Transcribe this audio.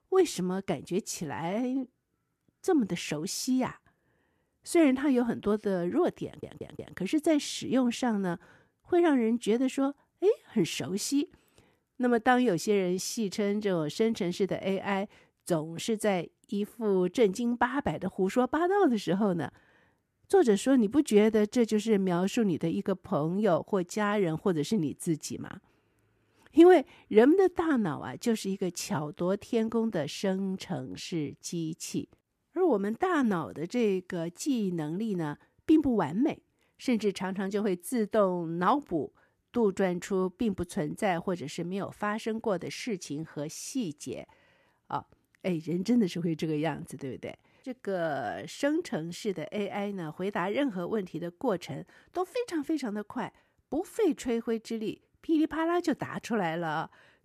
为什么感觉起来这么的熟悉呀、啊？虽然它有很多的弱点，可是在使用上呢，会让人觉得说，哎，很熟悉。那么，当有些人戏称这种生成式的 AI。总是在一副正经八百的胡说八道的时候呢，作者说：“你不觉得这就是描述你的一个朋友或家人，或者是你自己吗？”因为人们的大脑啊，就是一个巧夺天工的生成式机器，而我们大脑的这个记忆能力呢，并不完美，甚至常常就会自动脑补、杜撰出并不存在或者是没有发生过的事情和细节啊。哦哎，人真的是会这个样子，对不对？这个生成式的 AI 呢，回答任何问题的过程都非常非常的快，不费吹灰之力，噼里啪啦就答出来了